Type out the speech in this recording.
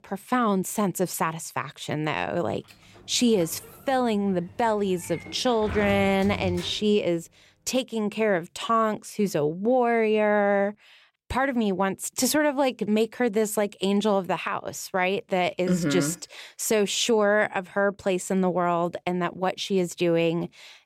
profound sense of satisfaction, though. Like, she is filling the bellies of children and she is taking care of Tonks, who's a warrior. Part of me wants to sort of like make her this like angel of the house, right? That is mm-hmm. just so sure of her place in the world and that what she is doing